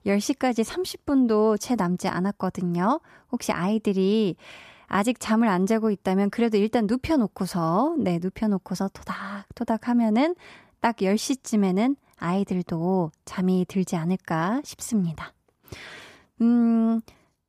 10시까지 30분도 채 남지 않았거든요. 혹시 아이들이, 아직 잠을 안 자고 있다면 그래도 일단 눕혀 놓고서 네, 눕혀 놓고서 토닥토닥 하면은 딱 10시쯤에는 아이들도 잠이 들지 않을까 싶습니다.